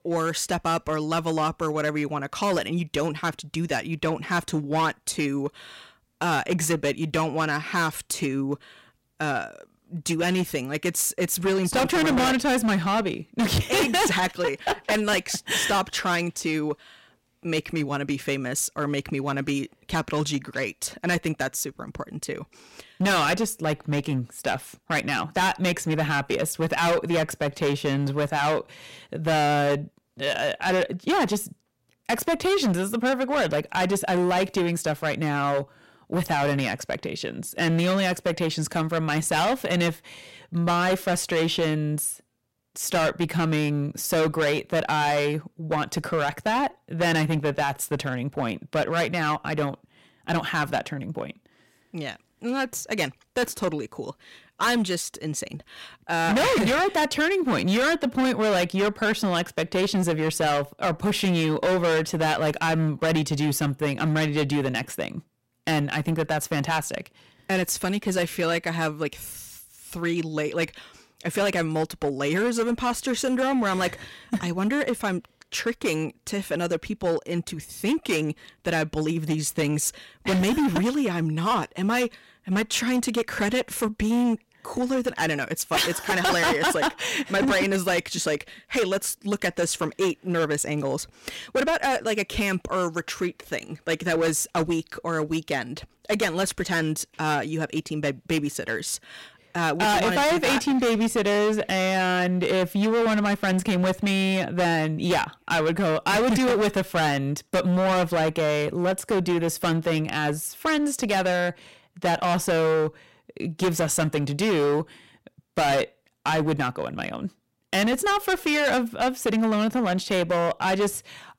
or step up or level up or whatever you want to call it and you don't have to do that you don't have to want to uh exhibit you don't want to have to uh do anything like it's it's really important. Stop trying to, to monetize that. my hobby. Okay. Exactly, and like s- stop trying to make me want to be famous or make me want to be capital G great. And I think that's super important too. No, I just like making stuff right now. That makes me the happiest without the expectations, without the uh, I don't yeah, just expectations is the perfect word. Like I just I like doing stuff right now without any expectations and the only expectations come from myself and if my frustrations start becoming so great that i want to correct that then i think that that's the turning point but right now i don't i don't have that turning point yeah and that's again that's totally cool i'm just insane uh- no you're at that turning point you're at the point where like your personal expectations of yourself are pushing you over to that like i'm ready to do something i'm ready to do the next thing and I think that that's fantastic. And it's funny because I feel like I have like th- three late, like I feel like I have multiple layers of imposter syndrome, where I'm like, I wonder if I'm tricking Tiff and other people into thinking that I believe these things, when maybe really I'm not. Am I? Am I trying to get credit for being? Cooler than, I don't know. It's fun. It's kind of hilarious. Like, my brain is like, just like, hey, let's look at this from eight nervous angles. What about a, like a camp or a retreat thing? Like, that was a week or a weekend. Again, let's pretend uh you have 18 ba- babysitters. uh, would you uh want If to do I have that? 18 babysitters and if you were one of my friends, came with me, then yeah, I would go, I would do it with a friend, but more of like a let's go do this fun thing as friends together that also. Gives us something to do, but I would not go on my own. And it's not for fear of of sitting alone at the lunch table. I just